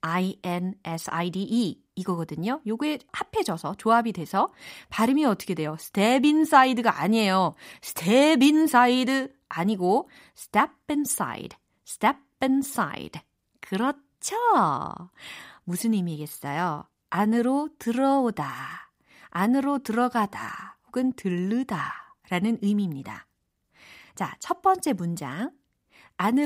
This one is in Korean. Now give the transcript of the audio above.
i n s i d e 이거거든요. 요게 합해져서 조합이 돼서 발음이 어떻게 돼요? Step i n i d e 가 아니에요. Step i n i d e 아니고 step inside. Step i n s i d 그렇죠. 무슨 의미겠어요? 안으로 들어오다, 안으로 들어가다, 혹은 들르다라는 의미입니다. 자, 첫 번째 문장